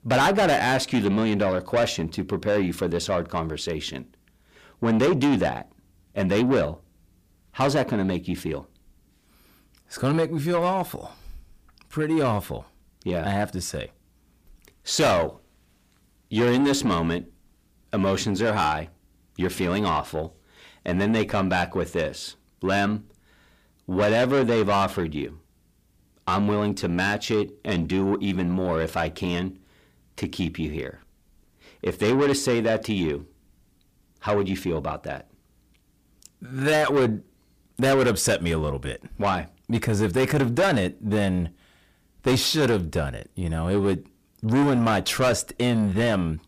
But I got to ask you the million dollar question to prepare you for this hard conversation. When they do that, and they will, how's that going to make you feel? It's going to make me feel awful. Pretty awful. Yeah. I have to say. So, you're in this moment, emotions are high, you're feeling awful, and then they come back with this. Lem whatever they've offered you i'm willing to match it and do even more if i can to keep you here if they were to say that to you how would you feel about that that would that would upset me a little bit why because if they could have done it then they should have done it you know it would ruin my trust in them